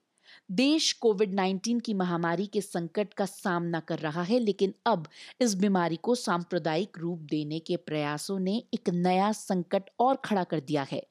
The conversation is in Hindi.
देश कोविड 19 की महामारी के संकट का सामना कर रहा है लेकिन अब इस बीमारी को सांप्रदायिक रूप देने के प्रयासों ने एक नया संकट और खड़ा कर दिया है।